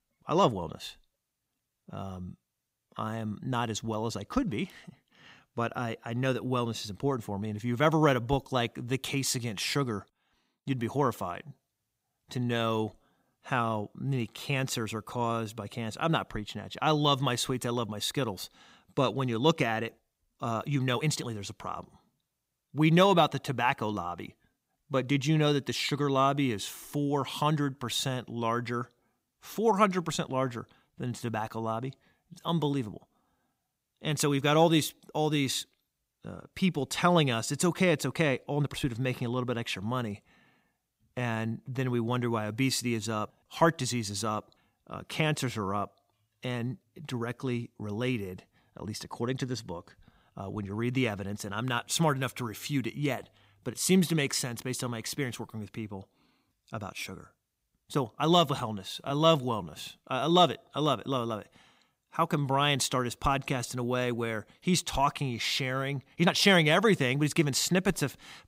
i love wellness um, I am not as well as I could be, but I, I know that wellness is important for me. And if you've ever read a book like The Case Against Sugar, you'd be horrified to know how many cancers are caused by cancer. I'm not preaching at you. I love my sweets, I love my Skittles, but when you look at it, uh, you know instantly there's a problem. We know about the tobacco lobby, but did you know that the sugar lobby is 400% larger, 400% larger than the tobacco lobby? It's unbelievable. And so we've got all these all these uh, people telling us it's okay, it's okay, all in the pursuit of making a little bit extra money. And then we wonder why obesity is up, heart disease is up, uh, cancers are up, and directly related, at least according to this book, uh, when you read the evidence. And I'm not smart enough to refute it yet, but it seems to make sense based on my experience working with people about sugar. So I love wellness. I love wellness. I love it. I love it. I love, love it how can brian start his podcast in a way where he's talking he's sharing he's not sharing everything but he's giving snippets of